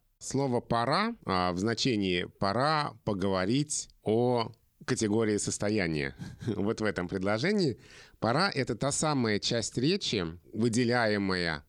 Слово ⁇ пора ⁇ в значении ⁇ пора ⁇ поговорить о категории состояния. Вот в этом предложении ⁇ пора ⁇ это та самая часть речи, выделяемая...